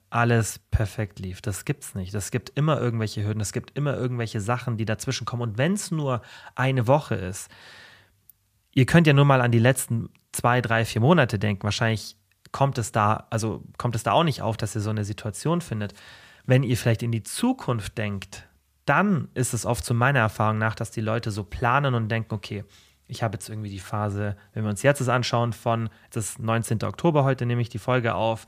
alles perfekt lief. Das gibt es nicht. Es gibt immer irgendwelche Hürden, es gibt immer irgendwelche Sachen, die dazwischen kommen. Und wenn es nur eine Woche ist, ihr könnt ja nur mal an die letzten zwei, drei, vier Monate denken. Wahrscheinlich kommt es da, also kommt es da auch nicht auf, dass ihr so eine Situation findet. Wenn ihr vielleicht in die Zukunft denkt, dann ist es oft zu so meiner Erfahrung nach, dass die Leute so planen und denken, okay, ich habe jetzt irgendwie die Phase, wenn wir uns jetzt das anschauen, von das ist 19. Oktober, heute nehme ich die Folge auf,